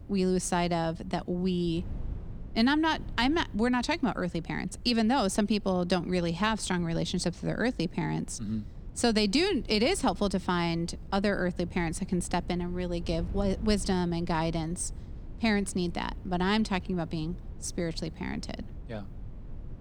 we lose sight of that we and i'm not i'm not, we're not talking about earthly parents even though some people don't really have strong relationships with their earthly parents mm-hmm. so they do it is helpful to find other earthly parents that can step in and really give w- wisdom and guidance parents need that but i'm talking about being spiritually parented yeah